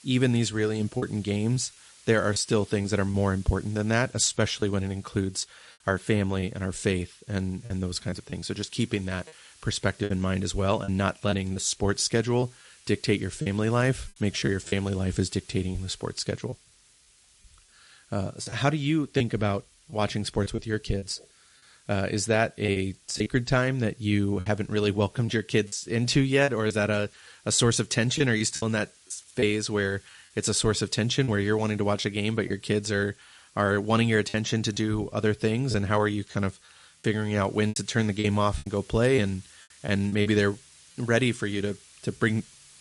even these really important games there are still things that are more important than that especially when it includes our family and our faith and and those kinds of things so just keeping that perspective in mind as well and not letting the sports schedule dictate your family life make sure your family life is dictating the sports schedule uh, so how do you think about watching sports with your kids uh, is that a sacred time that you haven't really welcomed your kids into yet? Or is that a, a source of tension? Are you still in that phase where it's a source of tension where you're wanting to watch a game, but your kids are, are wanting your attention to do other things? And how are you kind of figuring out when to turn the game off and go play? And and maybe they're ready for you to to bring